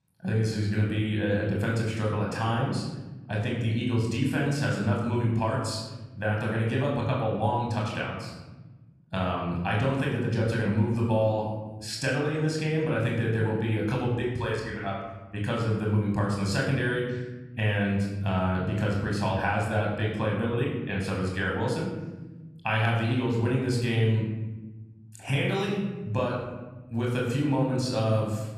I think this is going to be a defensive struggle at times. I think the Eagles' defense has enough moving parts that they're going to give up a couple long touchdowns. Um, I don't think that the Jets are going to move the ball – Steadily in this game, but I think that there will be a couple of big plays given up because of the moving parts in the secondary and uh, because Brees Hall has that big playability and so does Garrett Wilson. I have the Eagles winning this game handily, but with a few moments of